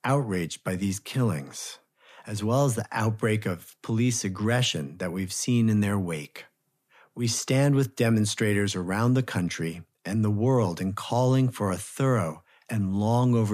outraged by these killings. As well as the outbreak of police aggression that we've seen in their wake. We stand with demonstrators around the country and the world in calling for a thorough and long